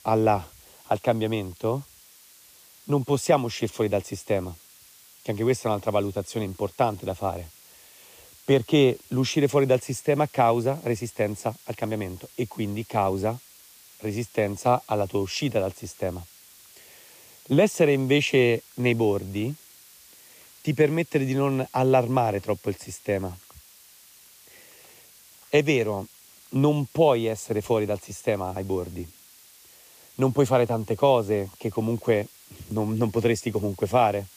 Alla, al cambiamento, non possiamo uscire fuori dal sistema. Che anche questa è un'altra valutazione importante da fare: perché l'uscire fuori dal sistema causa resistenza al cambiamento e quindi causa resistenza alla tua uscita dal sistema. L'essere invece nei bordi ti permette di non allarmare troppo il sistema. È vero, non puoi essere fuori dal sistema ai bordi. Non puoi fare tante cose che comunque non, non potresti comunque fare